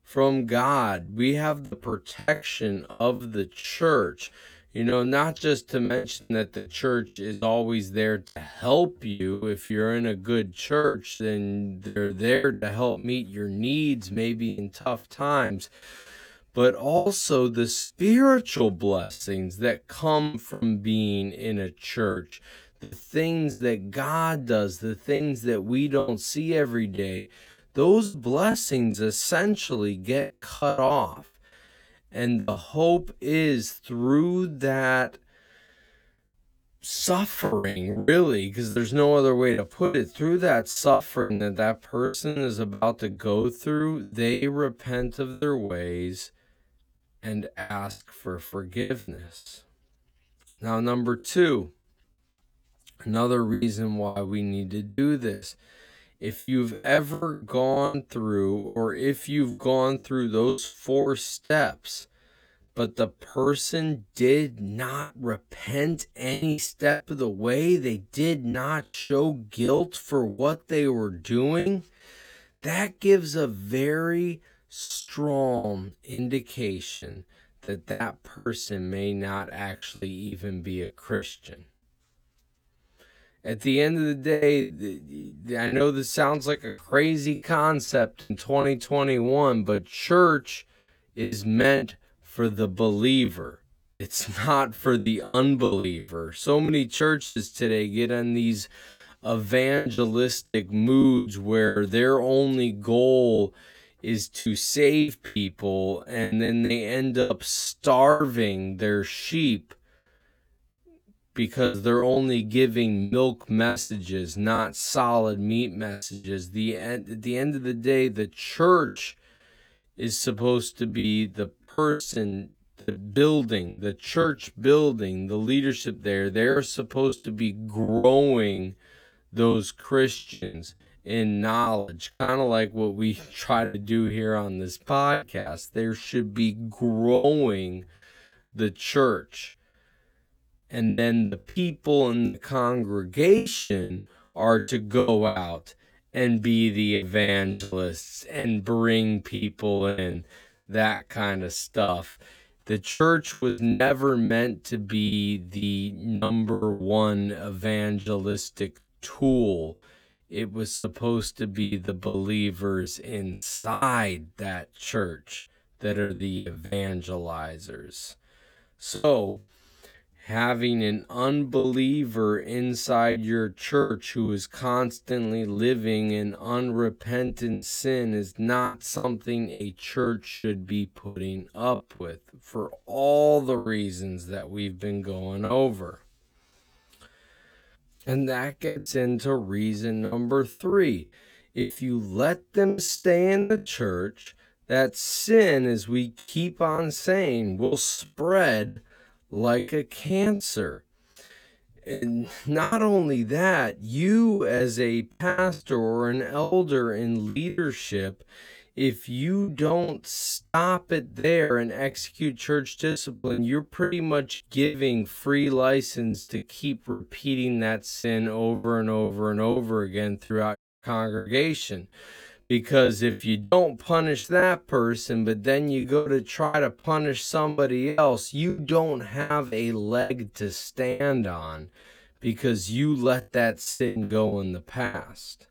From God, we have the protection of the church. You know, not just to mention that the church is always there to help you. If you're in a good church, then they're there to help meet your needs, maybe in tough times. But also the spiritual blessings that come from being in a church, the things that God does, the things that we don't see every day, those blessings essentially get cut off. And the hope is through that. Suffering, really, because there's no other way to put it. Through that suffering that that person is about to go through, they repent of their ways and ask for forgiveness. Now, number two, another reason why we need to do this if you've ever gone through or if you've gone through those four steps, but the person did not repent any step of the way, they did not show guilt for what they were doing, that gives a very strong indication that that person may not actually even be a Christian. At the end of the day, I know this sounds like a crazy concept in 2021, but church is meant for the believer. It's not for the unbeliever. So many churches today get in these evangelistic moods where their only goal is to save people, and then they end up starving their sheep because they're only giving milk messages, not solid meat messages. The end, at the end of the day, the church. Is supposed to be the person, the building, the church building, the leadership there. They're supposed to be growing those Christians in knowledge, kind of like what we try to do here on this podcast. There should be growing the church. And then the people in the congregation are to go out and be the evangelists and bring people in, that kind of stuff. The church was never meant to be the number one evangelistic tool. It was supposed to be the believers inside that church that are the evangelizers. So, having an unbeliever inside your church who is constantly living in unrepentant sin is not something a church should be putting up with for all the reasons that we've been going over. And that gets into reason number three. If you let them stay in the church, that sin, as we keep on saying, will spread like a cancer. And not only that, you as a pastor or an elder in leadership, if you don't stop it there and execute church discipline, you're pretty much giving free license to keep repeating that sin over and over and over again throughout congregation. Because if you don't punish that person, but then you go to try to punish somebody else, you don't have a leg to stand on because you let that sin go in the past.